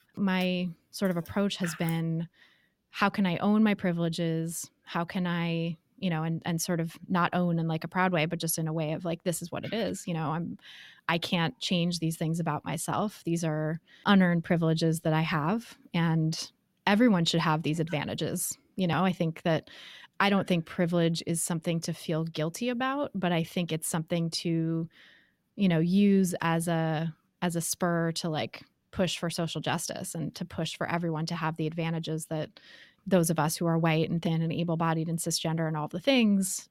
my sort of approach has been how can i own my privileges how can i you know and, and sort of not own in like a proud way but just in a way of like this is what it is you know i'm i can't change these things about myself these are unearned privileges that i have and everyone should have these advantages you know i think that i don't think privilege is something to feel guilty about but i think it's something to you know use as a as a spur to like push for social justice and to push for everyone to have the advantages that those of us who are white and thin and able-bodied and cisgender and all the things